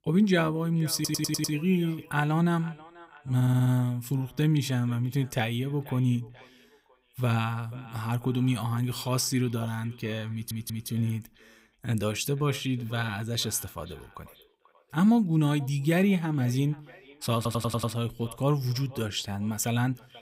خب این جوای موسیقی الان هم فروخته میشن و میتونید تهیه بکنید و هر کدومی آهنگ خاصی رو دارند که میتونید داشته باشید و ازش استفاده بکنید اما گناه دیگری هم از این سازهای خودکار وجود داشتن مثلا